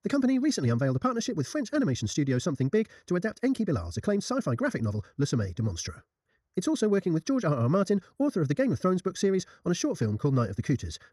The company recently unveiled a partnership with French animation studio Something Big to adapt Enki Bilal's acclaimed sci fi graphic novel Le Sommet de Monstre. It's also working with George R. R. Martin, author of the Game of Thrones book series, on a short film called Night of the Cooters,